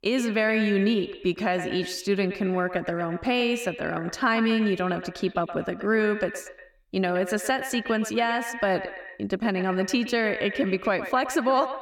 is very unique because each student can work at their own pace, at their own timing. You don't have to keep up with a group. It's you know, it's a set sequence, yes, but depending on the teacher, it can be quite flexible.